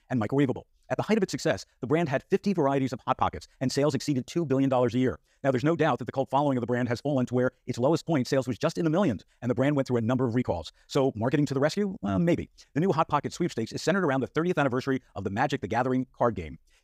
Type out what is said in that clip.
and microwavable. At the height of its success, the brand had 50 varieties of Hot Pockets and sales exceeded $2 billion a year. Now, there's no doubt that the cult following of the brand has fallen to where its lowest point sales was just in the millions and the brand went through a number of recalls so marketing to the rescue well, maybe the new hot pocket sweepstakes is centered around the 30th anniversary of the magic the gathering card game